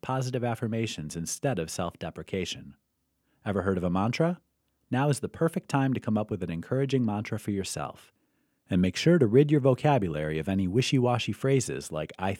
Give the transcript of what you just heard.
positive affirmations instead of self deprecation. Ever heard of a mantra? Now is the perfect time to come up with an encouraging mantra for yourself. And make sure to rid your vocabulary of any wishy washy phrases like I